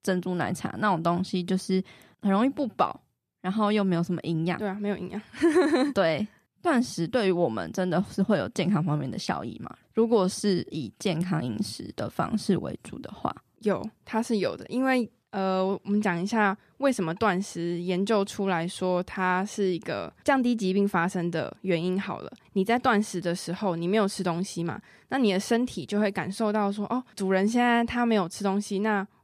珍珠奶茶那种东西就是很容易不饱，然后又没有什么营养。对啊，没有营养。对，断食对于我们真的是会有健康方面的效益吗？如果是以健康饮食的方式为主的话，有，它是有的。因为呃，我们讲一下为什么断食研究出来说它是一个降低疾病发生的原因。好了，你在断食的时候，你没有吃东西嘛？那你的身体就会感受到说，哦，主人现在他没有吃东西，那